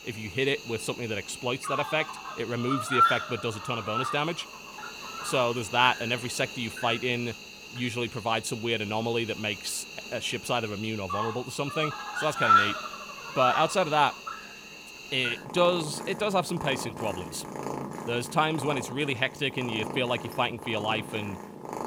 if you hit it with something that exploits that effect, it removes the effect but does a ton of bonus damage. So there's that, and every sector you fight in usually provides some weird anomaly that makes a ships either immune or vulnerable to something. So that's kind of neat. But outside of that, it does it does have some pacing problems. There's times when it's really hectic and you feel like you're fighting for your life and